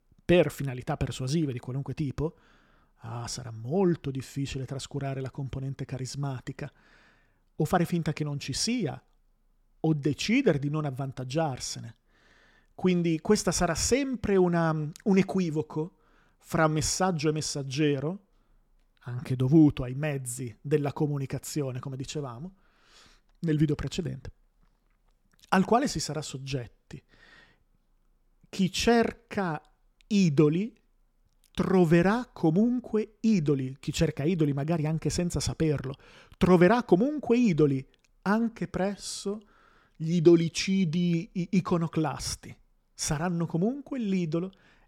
per finalità persuasive di qualunque tipo, Ah, sarà molto difficile trascurare la componente carismatica o fare finta che non ci sia, o decidere di non avvantaggiarsene. Quindi questa sarà sempre una, un equivoco fra messaggio e messaggero, anche dovuto ai mezzi della comunicazione, come dicevamo nel video precedente, al quale si sarà soggetti. Chi cerca idoli. Troverà comunque idoli, chi cerca idoli magari anche senza saperlo, troverà comunque idoli anche presso gli idolicidi iconoclasti. Saranno comunque l'idolo